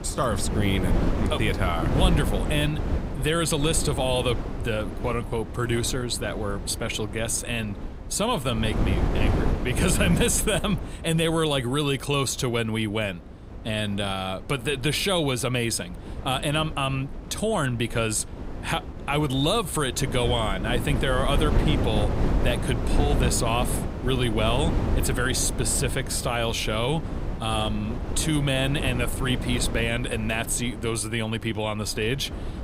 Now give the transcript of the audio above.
Star of Screen and, and uh, Theatre. Wonderful. And there is a list of all the, the quote unquote producers that were special guests, and some of them make me angry because I miss them and they were like really close to when we went. And uh but the the show was amazing. Uh and I'm I'm torn because ha- I would love for it to go on. I think there are other people that could pull this off really well. It's a very specific style show: um, two men and a three-piece band, and that's the, those are the only people on the stage.